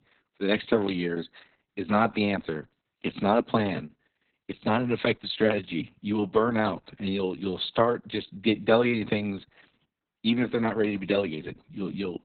for the next several years is not the answer it's not a plan it's not an effective strategy you will burn out and you'll you'll start just de- delegating things even if they're not ready to be delegated you'll you'll